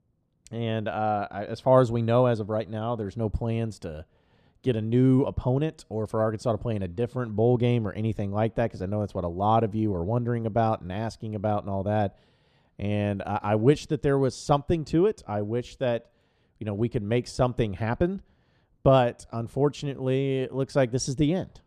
And uh, as far as we know, as of right now, there's no plans to get a new opponent or for Arkansas to play in a different bowl game or anything like that, because I know that's what a lot of you are wondering about and asking about and all that. And uh, I wish that there was something to it. I wish that, you know, we could make something happen. But unfortunately, it looks like this is the end,